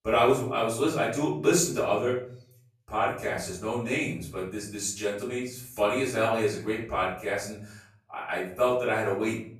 but i was i was listen, i do listen to other podcasts there's no names but this this gentleman he's funny as hell he has a great podcast and I, I felt that i had to wait